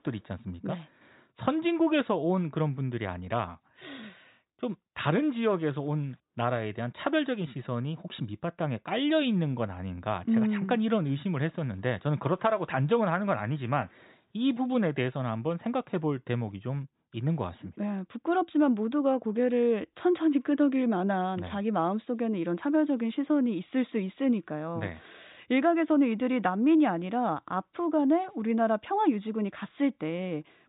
있지 않습니까? 네. 선진국에서 온 그런 분들이 아니라. 좀 다른 지역에서 온 나라에 대한 차별적인 시선이 혹시 밑바탕에 깔려있는 건 아닌가 제가 잠깐 이런 의심을 했었는데 저는 그렇다라고 단정을 하는 건 아니지만 이 부분에 대해서는 한번 생각해볼 대목이 좀 있는 것 같습니다 네, 부끄럽지만 모두가 고개를 천천히 끄덕일 만한 네. 자기 마음속에는 이런 차별적인 시선이 있을 수 있으니까요. 네. 일각에서는 이들이 난민이 아니라 아프간에 우리나라 평화유지군이 갔을 때